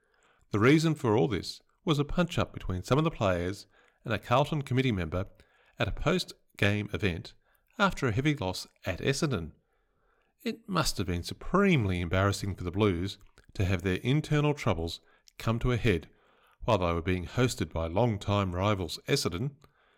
The reason for all this was a punch-up between some of the players and a Carlton committee member at a post-game event after a heavy loss at Essendon, it must have been supremely embarrassing for the Blues to have their internal troubles come to a head while they were being hosted by long-time rivals Essendon.